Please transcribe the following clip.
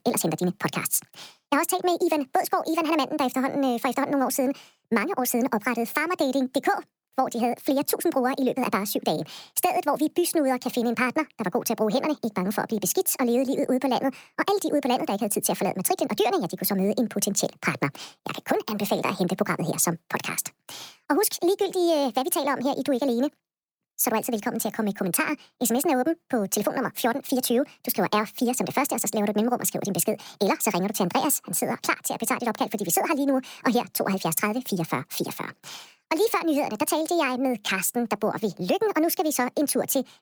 ellers henter dine podcasts. Jeg har også talt med Ivan Bodskov. Ivan han er manden, der efterhånden, for efterhånden nogle år siden, mange år siden, oprettede farmerdating.dk hvor de havde flere tusind brugere i løbet af bare syv dage. Stedet, hvor vi bysnuder kan finde en partner, der var god til at bruge hænderne, ikke bange for at blive beskidt og leve livet ude på landet. Og alle de ude på landet, der ikke havde tid til at forlade matriklen og dyrene, ja, de kunne så møde en potentiel partner. Jeg kan kun anbefale dig at hente programmet her som podcast. Og husk ligegyldigt, hvad vi taler om her i Du er Ikke Alene, så er du altid velkommen til at komme med kommentarer, SMS'en er åben på telefonnummer 1424. Du skriver R4 som det første, og så laver du et mellemrum og skriver din besked. Eller så ringer du til Andreas. Han sidder klar til at betale dit opkald, fordi vi sidder her lige nu. Og her 72 30 44, 44. Og lige før nyhederne, der talte jeg med Karsten, der bor ved Lykken, og nu skal vi så en tur til